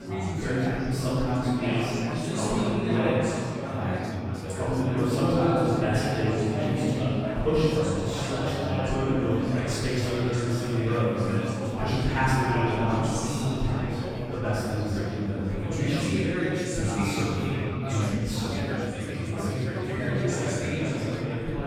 um, caring for people sometimes means helping them grow um, Helping them grow. Sometimes the best thing to do is to push them and to stretch them and put them into a, a space where they're going to see them grow and push them past their normal boundaries. But sometimes the best thing is to give them permission to not serve and be served in a season. Mm-hmm. Yeah, I think you're onto something there. People